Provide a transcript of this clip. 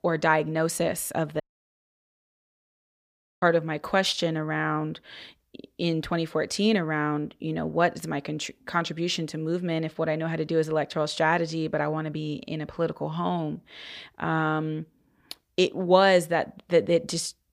or diagnosis of this part of my question around in 2014 around you know what is my contri- contribution to movement if what i know how to do is electoral strategy but i want to be in a political home um it was that that that just